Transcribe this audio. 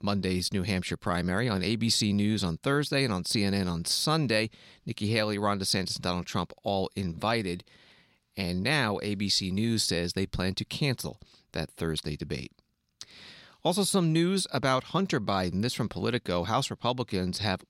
Monday's New Hampshire primary on ABC News on Thursday and on CNN on Sunday. Nikki Haley, Ron DeSantis, and Donald Trump all invited. And now ABC News says they plan to cancel that Thursday debate. Also some news about Hunter Biden this from Politico House Republicans have